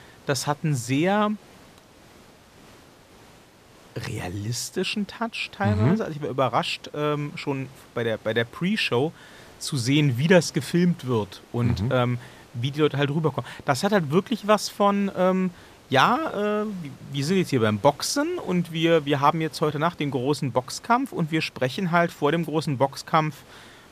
Das hat ein sehr. Realistischen Touch teilweise. Mhm. Also, ich war überrascht, ähm, schon bei der, bei der Pre-Show zu sehen, wie das gefilmt wird und mhm. ähm, wie die Leute halt rüberkommen. Das hat halt wirklich was von, ähm, ja, äh, wir sind jetzt hier beim Boxen und wir, wir haben jetzt heute Nacht den großen Boxkampf und wir sprechen halt vor dem großen Boxkampf